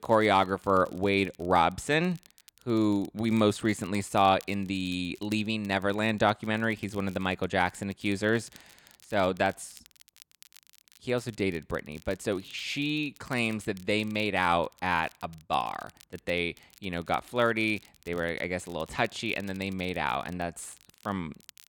choreographer Wade Robson, who we most recently saw in the Leaving Neverland documentary. He's one of the Michael Jackson accusers. So that's he also dated Brittany but so she claims that they made out at a bar that they you know got flirty they were i guess a little touchy and then they made out and that's from